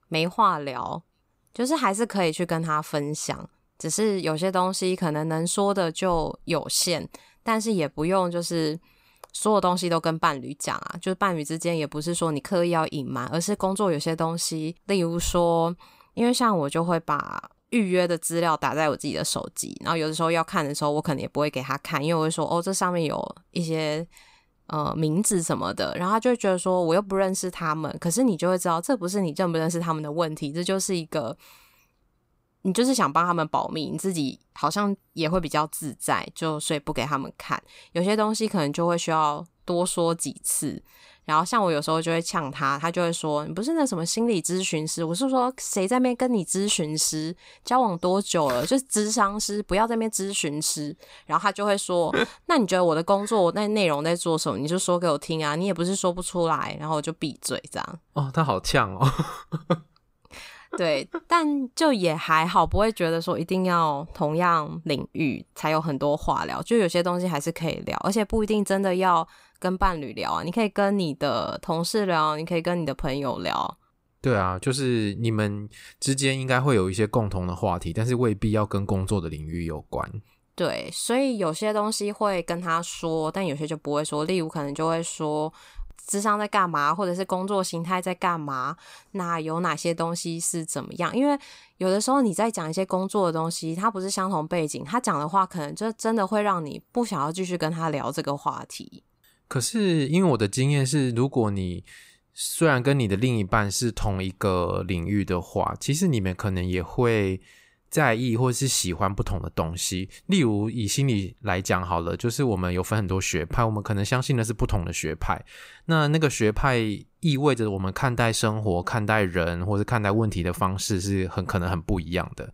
没话聊，就是还是可以去跟他分享。只是有些东西可能能说的就有限，但是也不用就是所有东西都跟伴侣讲啊。就是伴侣之间也不是说你刻意要隐瞒，而是工作有些东西，例如说，因为像我就会把预约的资料打在我自己的手机，然后有的时候要看的时候，我可能也不会给他看，因为我会说哦，这上面有一些。呃，名字什么的，然后他就会觉得说，我又不认识他们，可是你就会知道，这不是你认不认识他们的问题，这就是一个，你就是想帮他们保密，你自己好像也会比较自在，就所以不给他们看，有些东西可能就会需要多说几次。然后像我有时候就会呛他，他就会说：“你不是那什么心理咨询师，我是说谁在那边跟你咨询师交往多久了？就是智商师，不要在那边咨询师。”然后他就会说：“那你觉得我的工作那的内容在做什么？你就说给我听啊，你也不是说不出来。”然后我就闭嘴这样。哦，他好呛哦。对，但就也还好，不会觉得说一定要同样领域才有很多话聊，就有些东西还是可以聊，而且不一定真的要跟伴侣聊啊，你可以跟你的同事聊，你可以跟你的朋友聊。对啊，就是你们之间应该会有一些共同的话题，但是未必要跟工作的领域有关。对，所以有些东西会跟他说，但有些就不会说。例如，可能就会说。智商在干嘛，或者是工作形态在干嘛？那有哪些东西是怎么样？因为有的时候你在讲一些工作的东西，它不是相同背景，他讲的话可能就真的会让你不想要继续跟他聊这个话题。可是因为我的经验是，如果你虽然跟你的另一半是同一个领域的话，其实你们可能也会。在意或是喜欢不同的东西，例如以心理来讲，好了，就是我们有分很多学派，我们可能相信的是不同的学派。那那个学派意味着我们看待生活、看待人或是看待问题的方式是很可能很不一样的